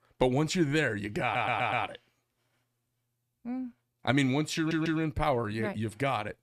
but once you're there you got it mm. i mean once you're in power you, right. you've got it